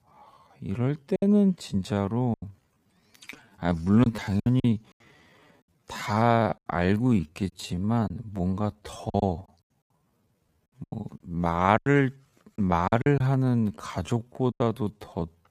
이럴 때는 진짜로 아, 물론 당연히 다 알고 있겠지만 뭔가 더뭐 말을 말을 하는 가족보다도 더